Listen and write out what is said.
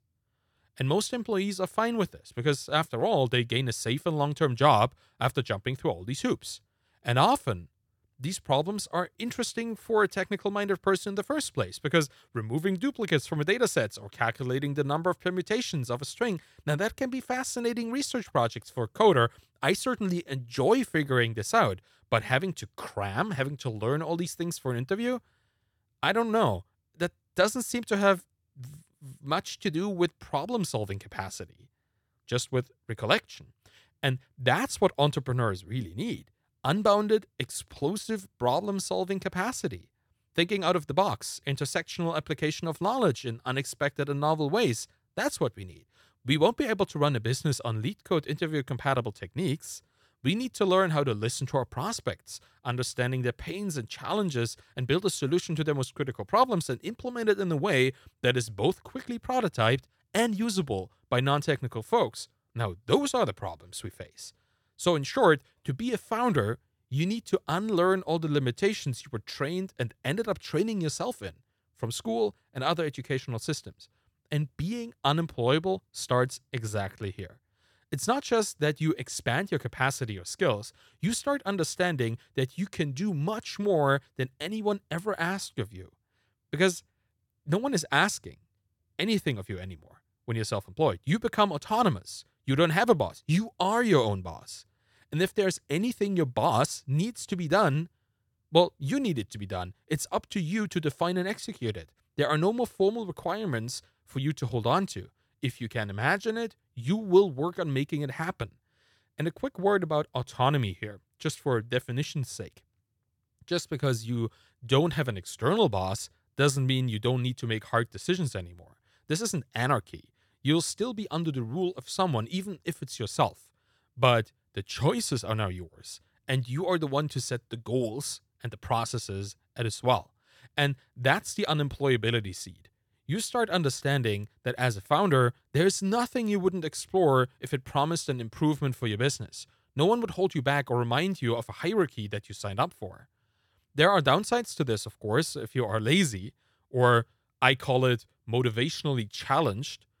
and most employees are fine with this because after all they gain a safe and long term job after jumping through all these hoops and often these problems are interesting for a technical minded person in the first place because removing duplicates from a data set or calculating the number of permutations of a string. Now, that can be fascinating research projects for a coder. I certainly enjoy figuring this out, but having to cram, having to learn all these things for an interview, I don't know. That doesn't seem to have v- much to do with problem solving capacity, just with recollection. And that's what entrepreneurs really need. Unbounded, explosive problem solving capacity. Thinking out of the box, intersectional application of knowledge in unexpected and novel ways. That's what we need. We won't be able to run a business on lead code interview compatible techniques. We need to learn how to listen to our prospects, understanding their pains and challenges, and build a solution to their most critical problems and implement it in a way that is both quickly prototyped and usable by non technical folks. Now, those are the problems we face. So, in short, to be a founder, you need to unlearn all the limitations you were trained and ended up training yourself in from school and other educational systems. And being unemployable starts exactly here. It's not just that you expand your capacity or skills, you start understanding that you can do much more than anyone ever asked of you. Because no one is asking anything of you anymore when you're self employed. You become autonomous, you don't have a boss, you are your own boss. And if there's anything your boss needs to be done, well, you need it to be done. It's up to you to define and execute it. There are no more formal requirements for you to hold on to. If you can imagine it, you will work on making it happen. And a quick word about autonomy here, just for definition's sake. Just because you don't have an external boss doesn't mean you don't need to make hard decisions anymore. This isn't anarchy. You'll still be under the rule of someone, even if it's yourself. But the choices are now yours, and you are the one to set the goals and the processes as well. And that's the unemployability seed. You start understanding that as a founder, there's nothing you wouldn't explore if it promised an improvement for your business. No one would hold you back or remind you of a hierarchy that you signed up for. There are downsides to this, of course, if you are lazy or I call it motivationally challenged.